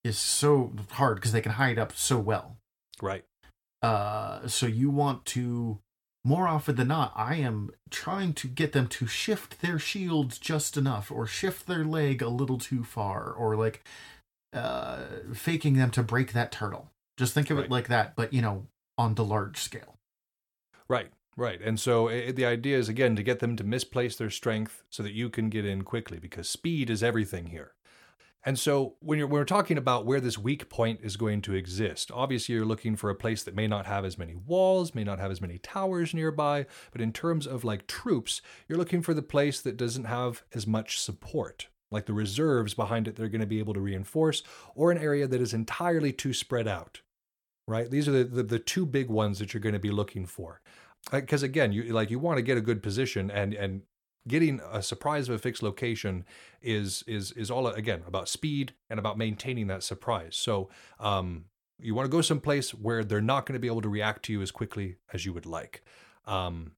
is so hard because they can hide up so well. Right. Uh, so you want to. More often than not, I am trying to get them to shift their shields just enough, or shift their leg a little too far, or like. Uh faking them to break that turtle, just think of right. it like that, but you know, on the large scale right, right. And so it, the idea is again to get them to misplace their strength so that you can get in quickly because speed is everything here. And so when're when we're talking about where this weak point is going to exist, obviously you're looking for a place that may not have as many walls, may not have as many towers nearby, but in terms of like troops, you're looking for the place that doesn't have as much support like the reserves behind it they're going to be able to reinforce, or an area that is entirely too spread out. Right? These are the, the, the two big ones that you're going to be looking for. Because like, again, you like you want to get a good position and and getting a surprise of a fixed location is is is all again about speed and about maintaining that surprise. So um, you want to go someplace where they're not going to be able to react to you as quickly as you would like. Um,